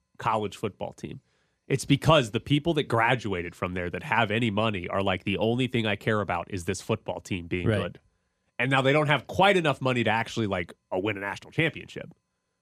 college football team. It's because the people that graduated from there that have any money are like the only thing I care about is this football team being good. And now they don't have quite enough money to actually like uh, win a national championship.